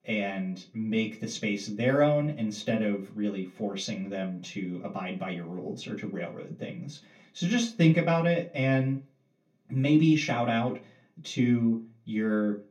and make the space their own instead of really forcing them to abide by your rules or to railroad things. So just think about it and maybe shout out to your